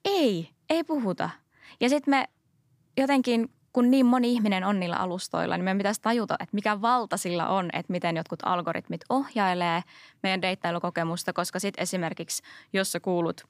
Ei, ei puhuta. Ja sitten me jotenkin... Kun niin moni ihminen on niillä alustoilla, niin meidän pitäisi tajuta, että mikä valta sillä on, että miten jotkut algoritmit ohjailee meidän deittailukokemusta. Koska sitten esimerkiksi, jos sä kuulut